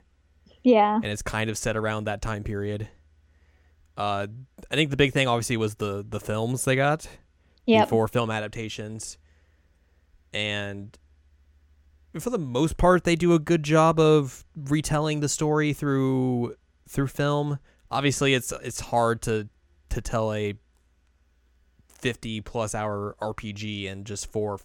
Yeah. And it's kind of set around that time period. Uh, I think the big thing obviously was the, the films they got. Yeah. Four film adaptations. And for the most part they do a good job of retelling the story through through film. Obviously it's it's hard to to tell a fifty plus hour RPG in just four